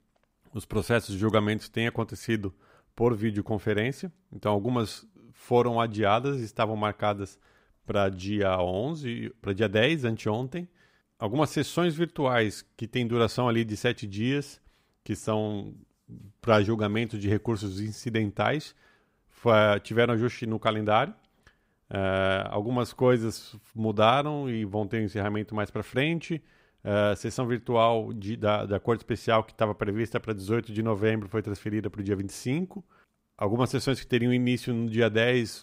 os processos de julgamento têm acontecido por videoconferência. Então algumas foram adiadas e estavam marcadas... Pra dia para dia 10 anteontem algumas sessões virtuais que têm duração ali de sete dias que são para julgamento de recursos incidentais tiveram ajuste no calendário uh, algumas coisas mudaram e vão ter um encerramento mais para frente uh, a sessão virtual de, da, da corte especial que estava prevista para 18 de novembro foi transferida para o dia 25. Algumas sessões que teriam início no dia 10